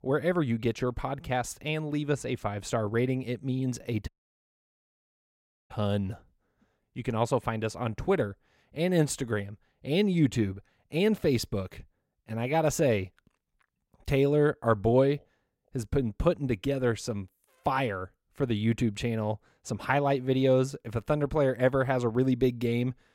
wherever you get your podcast and leave us a five-star rating it means a ton you can also find us on twitter and instagram and youtube and facebook and i gotta say taylor our boy has been putting together some fire for the youtube channel some highlight videos if a thunder player ever has a really big game